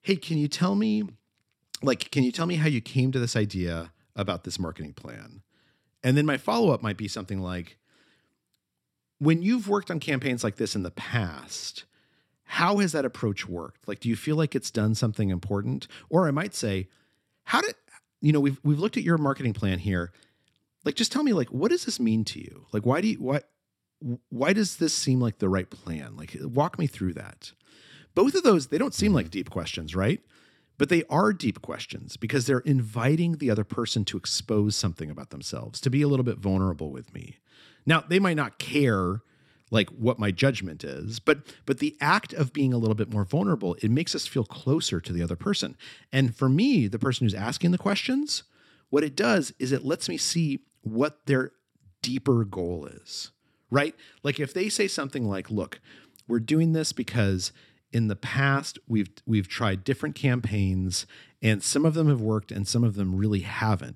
"Hey, can you tell me like can you tell me how you came to this idea about this marketing plan?" And then my follow-up might be something like, "When you've worked on campaigns like this in the past, how has that approach worked? Like do you feel like it's done something important?" Or I might say, "How did you know we've, we've looked at your marketing plan here like just tell me like what does this mean to you like why do you what? why does this seem like the right plan like walk me through that both of those they don't seem yeah. like deep questions right but they are deep questions because they're inviting the other person to expose something about themselves to be a little bit vulnerable with me now they might not care like what my judgment is. But but the act of being a little bit more vulnerable, it makes us feel closer to the other person. And for me, the person who's asking the questions, what it does is it lets me see what their deeper goal is. Right? Like if they say something like, "Look, we're doing this because in the past we've we've tried different campaigns and some of them have worked and some of them really